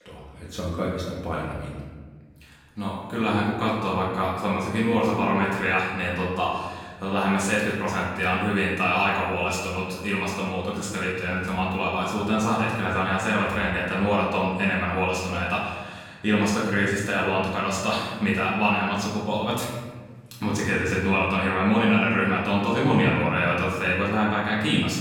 että se on kaikista painavin? No kyllähän, kun katsoo vaikka Suomessakin nuorisobarometria, niin tota, lähemmäs 70 prosenttia on hyvin tai aika huolestunut ilmastonmuutoksesta liittyen esimerkiksi omaan tulevaisuutensa, että kyllä tämä on ihan selvä trendi, että nuoret on enemmän huolestuneita ilmastokriisistä ja luontokadosta, mitä vanhemmat sukupolvet, mutta se tietysti, että nuoret on hirveän moninainen ryhmä, että on tosi monia nuoria, joita se ei voisi vähempääkään